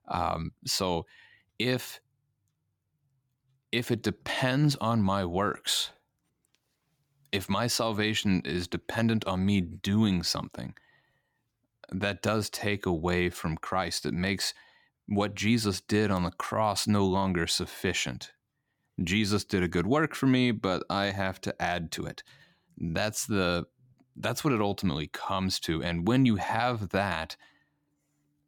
Um, so if if it depends on my works, if my salvation is dependent on me doing something, that does take away from Christ. It makes, what jesus did on the cross no longer sufficient jesus did a good work for me but i have to add to it that's the that's what it ultimately comes to and when you have that